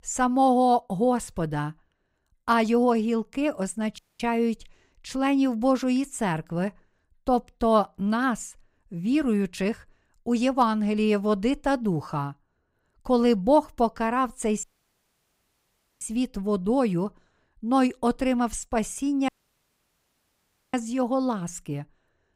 самого Господа, а його гілки означають членів Божої церкви. Тобто нас, віруючих у Євангелії води та духа, коли Бог покарав цей світ водою, отримав спасіння з його ласки,